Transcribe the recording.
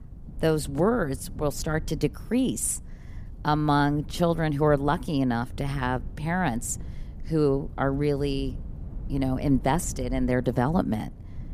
those words will start to decrease among children who are lucky enough to have parents who are really you know invested in their development